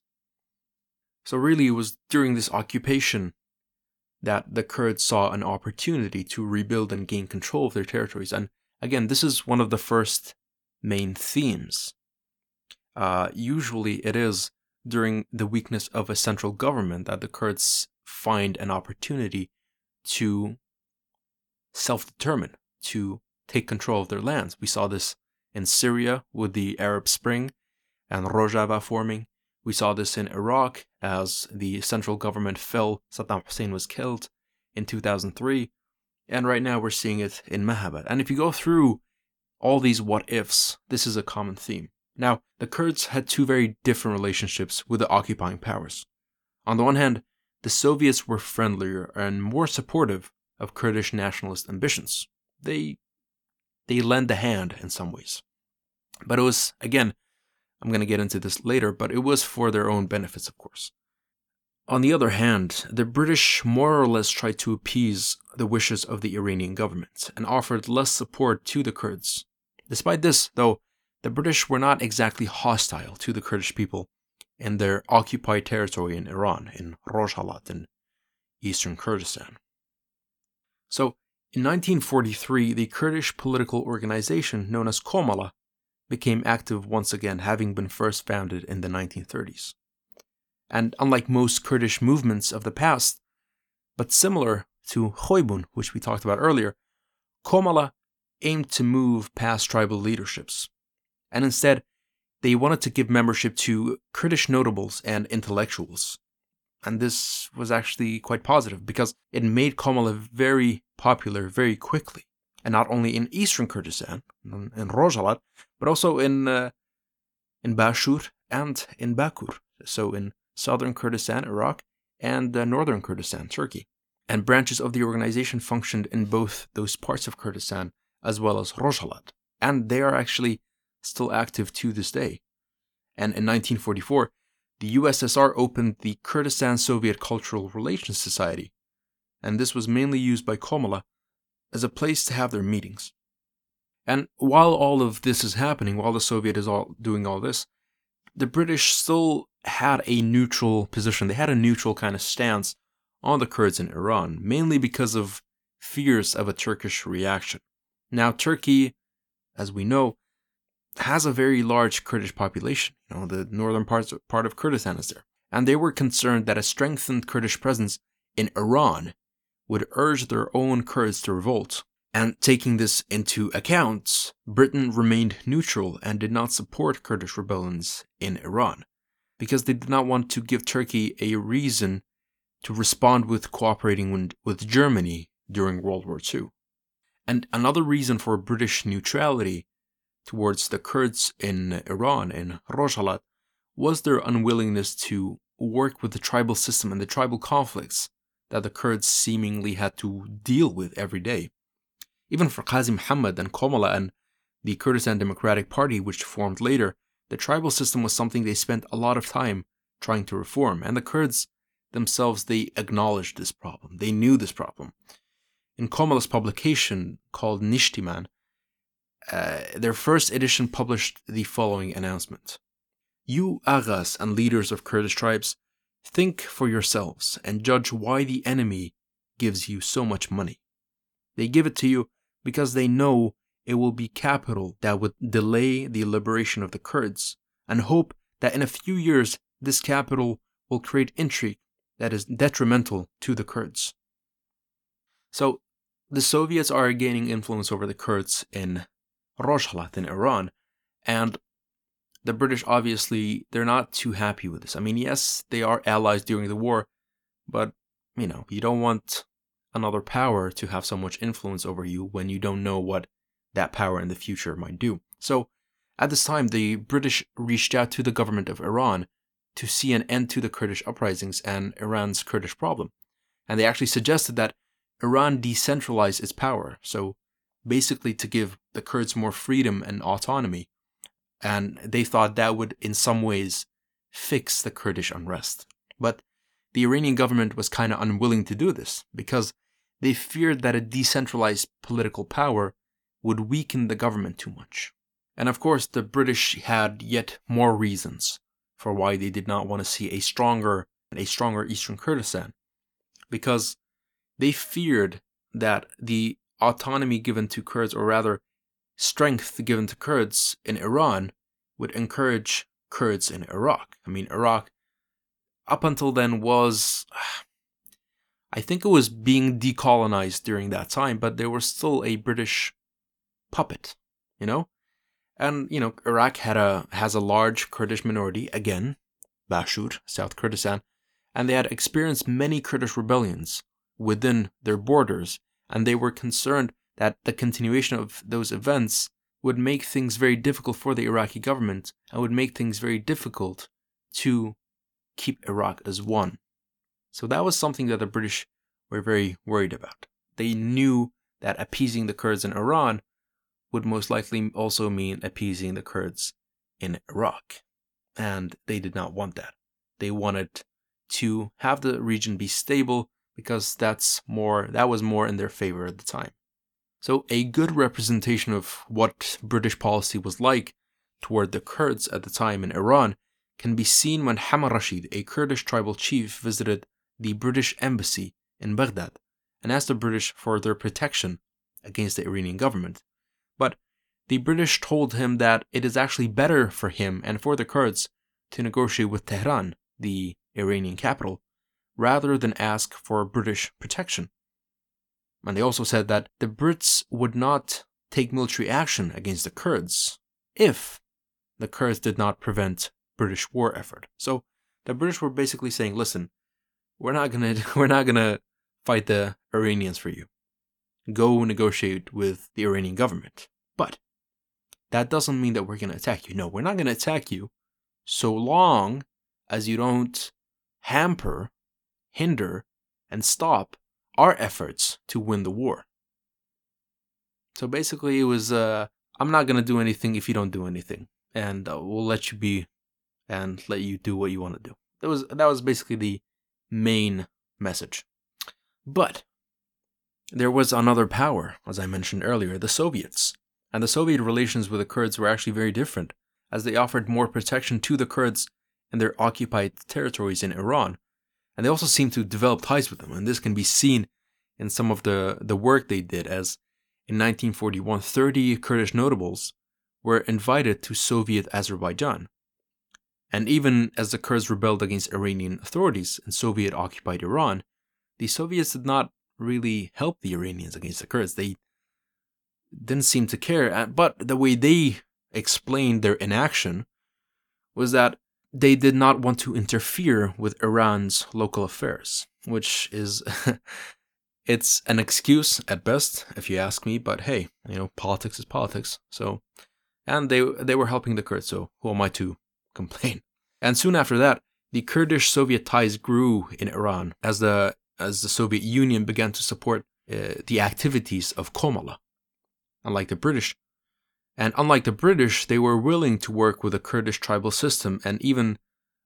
So, really, it was during this occupation that the Kurds saw an opportunity to rebuild and gain control of their territories. And again, this is one of the first main themes. Uh, usually, it is during the weakness of a central government that the Kurds find an opportunity to self-determine, to Take control of their lands. We saw this in Syria with the Arab Spring and Rojava forming. We saw this in Iraq as the central government fell, Saddam Hussein was killed in 2003. And right now we're seeing it in Mahabad. And if you go through all these what ifs, this is a common theme. Now, the Kurds had two very different relationships with the occupying powers. On the one hand, the Soviets were friendlier and more supportive of Kurdish nationalist ambitions. They they lend a hand in some ways. But it was, again, I'm going to get into this later, but it was for their own benefits, of course. On the other hand, the British more or less tried to appease the wishes of the Iranian government and offered less support to the Kurds. Despite this, though, the British were not exactly hostile to the Kurdish people in their occupied territory in Iran, in Rojhelat, in eastern Kurdistan. So... In 1943, the Kurdish political organization known as Komala became active once again, having been first founded in the 1930s. And unlike most Kurdish movements of the past, but similar to Khoybun, which we talked about earlier, Komala aimed to move past tribal leaderships. And instead, they wanted to give membership to Kurdish notables and intellectuals. And this was actually quite positive because it made Kamala very popular very quickly, and not only in Eastern Kurdistan, in Rojalat, but also in, uh, in Bashur and in Bakur, so in southern Kurdistan, Iraq, and uh, northern Kurdistan, Turkey. And branches of the organization functioned in both those parts of Kurdistan as well as Rojalat. And they are actually still active to this day. And in 1944, the USSR opened the Kurdistan Soviet Cultural Relations Society, and this was mainly used by Komala as a place to have their meetings. And while all of this is happening, while the Soviet is all doing all this, the British still had a neutral position. They had a neutral kind of stance on the Kurds in Iran, mainly because of fears of a Turkish reaction. Now, Turkey, as we know, has a very large Kurdish population, you know, the northern part, part of Kurdistan is there. And they were concerned that a strengthened Kurdish presence in Iran would urge their own Kurds to revolt. And taking this into account, Britain remained neutral and did not support Kurdish rebellions in Iran because they did not want to give Turkey a reason to respond with cooperating with Germany during World War II. And another reason for British neutrality. Towards the Kurds in Iran in Rojalat was their unwillingness to work with the tribal system and the tribal conflicts that the Kurds seemingly had to deal with every day. Even for Kazim Hammad and Komala and the Kurdistan Democratic Party, which formed later, the tribal system was something they spent a lot of time trying to reform, and the Kurds themselves they acknowledged this problem. They knew this problem. In Komala's publication called Nishtiman, Their first edition published the following announcement You, Agas, and leaders of Kurdish tribes, think for yourselves and judge why the enemy gives you so much money. They give it to you because they know it will be capital that would delay the liberation of the Kurds and hope that in a few years this capital will create intrigue that is detrimental to the Kurds. So, the Soviets are gaining influence over the Kurds in rojhelat in iran and the british obviously they're not too happy with this i mean yes they are allies during the war but you know you don't want another power to have so much influence over you when you don't know what that power in the future might do so at this time the british reached out to the government of iran to see an end to the kurdish uprisings and iran's kurdish problem and they actually suggested that iran decentralize its power so basically to give the kurds more freedom and autonomy and they thought that would in some ways fix the kurdish unrest but the iranian government was kind of unwilling to do this because they feared that a decentralized political power would weaken the government too much and of course the british had yet more reasons for why they did not want to see a stronger a stronger eastern kurdistan because they feared that the Autonomy given to Kurds, or rather, strength given to Kurds in Iran, would encourage Kurds in Iraq. I mean, Iraq, up until then, was, I think, it was being decolonized during that time, but they were still a British puppet, you know. And you know, Iraq had a has a large Kurdish minority again, Bashur, South Kurdistan, and they had experienced many Kurdish rebellions within their borders. And they were concerned that the continuation of those events would make things very difficult for the Iraqi government and would make things very difficult to keep Iraq as one. So that was something that the British were very worried about. They knew that appeasing the Kurds in Iran would most likely also mean appeasing the Kurds in Iraq. And they did not want that. They wanted to have the region be stable because that's more, that was more in their favor at the time. So a good representation of what British policy was like toward the Kurds at the time in Iran can be seen when Hamar Rashid, a Kurdish tribal chief visited the British embassy in Baghdad and asked the British for their protection against the Iranian government. But the British told him that it is actually better for him and for the Kurds to negotiate with Tehran, the Iranian capital. Rather than ask for British protection. And they also said that the Brits would not take military action against the Kurds if the Kurds did not prevent British war effort. So the British were basically saying, listen,'re we're, we're not gonna fight the Iranians for you. Go negotiate with the Iranian government. but that doesn't mean that we're going to attack you. No, we're not going to attack you so long as you don't hamper hinder and stop our efforts to win the war so basically it was uh, i'm not going to do anything if you don't do anything and uh, we'll let you be and let you do what you want to do that was that was basically the main message but there was another power as i mentioned earlier the soviets and the soviet relations with the kurds were actually very different as they offered more protection to the kurds in their occupied territories in iran and they also seem to develop ties with them and this can be seen in some of the the work they did as in 1941 30 kurdish notables were invited to soviet azerbaijan and even as the kurds rebelled against iranian authorities and soviet occupied iran the soviets did not really help the iranians against the kurds they didn't seem to care but the way they explained their inaction was that they did not want to interfere with iran's local affairs which is it's an excuse at best if you ask me but hey you know politics is politics so and they they were helping the kurds so who am i to complain and soon after that the kurdish soviet ties grew in iran as the, as the soviet union began to support uh, the activities of komala unlike the british and unlike the british they were willing to work with the kurdish tribal system and even